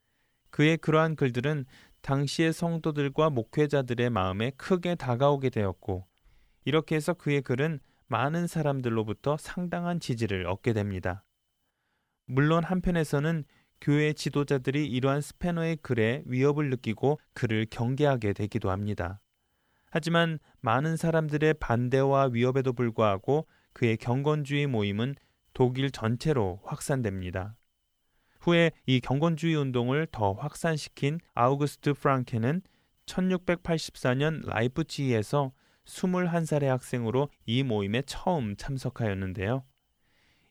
그의 그러한 글들은 당시의 성도들과 목회자들의 마음에 크게 다가오게 되었고 이렇게 해서 그의 글은 많은 사람들로부터 상당한 지지를 얻게 됩니다. 물론 한편에서는 교회 지도자들이 이러한 스페너의 글에 위협을 느끼고 그를 경계하게 되기도 합니다. 하지만 많은 사람들의 반대와 위협에도 불구하고 그의 경건주의 모임은 독일 전체로 확산됩니다. 후에 이 경건주의 운동을 더 확산시킨 아우구스트 프랑켄은 1684년 라이프치히에서 21살의 학생으로 이 모임에 처음 참석하였는데요.